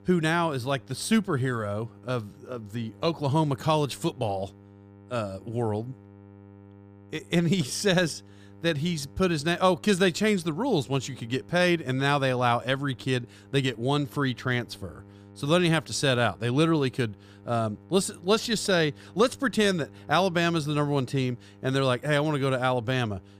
who now is like the superhero of, of the Oklahoma college football uh, world and he says that he's put his name oh cuz they changed the rules once you could get paid and now they allow every kid they get one free transfer so they don't even have to set out they literally could um, let's let's just say let's pretend that Alabama is the number 1 team and they're like hey I want to go to Alabama